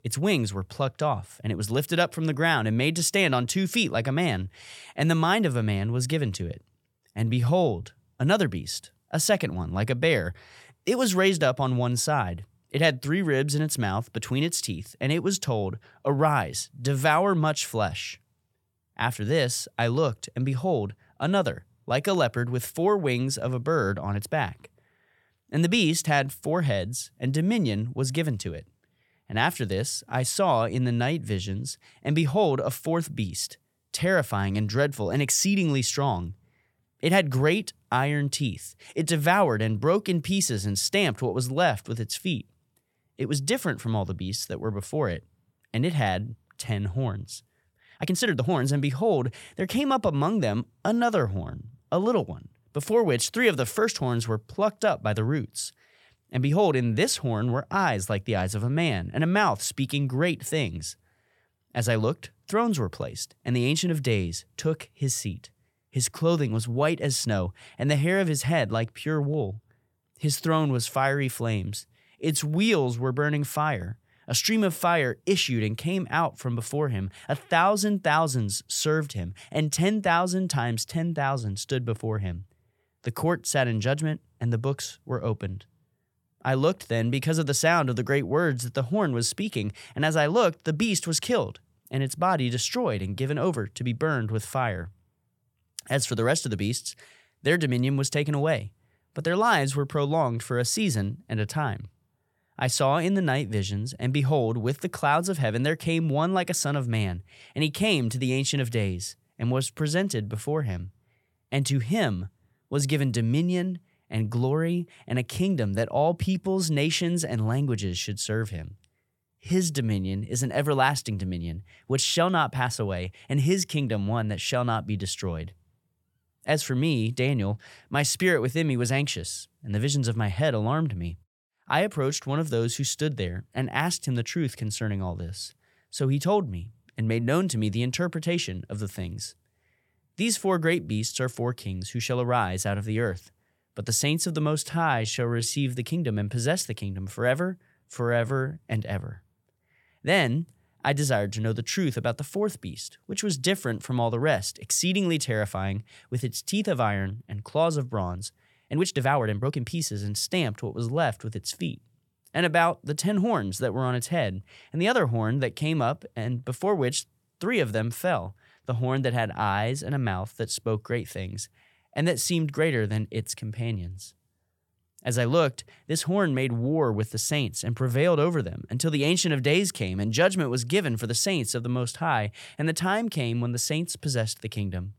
its wings were plucked off, and it was lifted up from the ground and made to stand on two feet like a man, and the mind of a man was given to it. And behold, another beast, a second one, like a bear, it was raised up on one side. It had three ribs in its mouth between its teeth, and it was told, Arise, devour much flesh. After this I looked, and behold, another, like a leopard, with four wings of a bird on its back. And the beast had four heads, and dominion was given to it. And after this I saw in the night visions, and behold, a fourth beast, terrifying and dreadful and exceedingly strong. It had great iron teeth. It devoured and broke in pieces and stamped what was left with its feet. It was different from all the beasts that were before it, and it had ten horns. I considered the horns, and behold, there came up among them another horn, a little one, before which three of the first horns were plucked up by the roots. And behold, in this horn were eyes like the eyes of a man, and a mouth speaking great things. As I looked, thrones were placed, and the Ancient of Days took his seat. His clothing was white as snow, and the hair of his head like pure wool. His throne was fiery flames. Its wheels were burning fire. A stream of fire issued and came out from before him. A thousand thousands served him, and ten thousand times ten thousand stood before him. The court sat in judgment, and the books were opened. I looked then because of the sound of the great words that the horn was speaking, and as I looked, the beast was killed, and its body destroyed and given over to be burned with fire. As for the rest of the beasts, their dominion was taken away, but their lives were prolonged for a season and a time. I saw in the night visions, and behold, with the clouds of heaven there came one like a son of man, and he came to the Ancient of Days, and was presented before him. And to him was given dominion and glory and a kingdom that all peoples, nations, and languages should serve him. His dominion is an everlasting dominion, which shall not pass away, and his kingdom one that shall not be destroyed. As for me, Daniel, my spirit within me was anxious, and the visions of my head alarmed me. I approached one of those who stood there, and asked him the truth concerning all this. So he told me, and made known to me the interpretation of the things. These four great beasts are four kings who shall arise out of the earth, but the saints of the Most High shall receive the kingdom and possess the kingdom forever, forever, and ever. Then I desired to know the truth about the fourth beast, which was different from all the rest, exceedingly terrifying, with its teeth of iron and claws of bronze, and which devoured and broke in pieces and stamped what was left with its feet, and about the ten horns that were on its head, and the other horn that came up, and before which three of them fell the horn that had eyes and a mouth that spoke great things, and that seemed greater than its companions. As I looked, this horn made war with the saints, and prevailed over them, until the Ancient of Days came, and judgment was given for the saints of the Most High, and the time came when the saints possessed the kingdom.